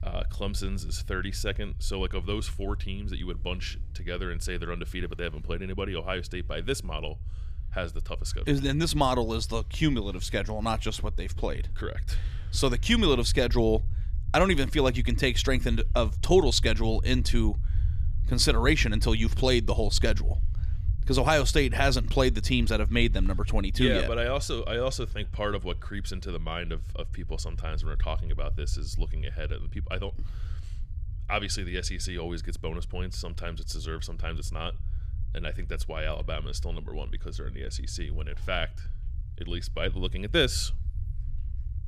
Uh, Clemson's is 32nd. So, like, of those four teams that you would bunch together and say they're undefeated, but they haven't played anybody, Ohio State, by this model, has the toughest schedule. And this model is the cumulative schedule, not just what they've played. Correct. So, the cumulative schedule, I don't even feel like you can take strength of total schedule into consideration until you've played the whole schedule because Ohio State hasn't played the teams that have made them number 22. yeah yet. but I also I also think part of what creeps into the mind of, of people sometimes when we are talking about this is looking ahead at the people I don't obviously the SEC always gets bonus points sometimes it's deserved sometimes it's not and I think that's why Alabama is still number one because they're in the SEC when in fact at least by looking at this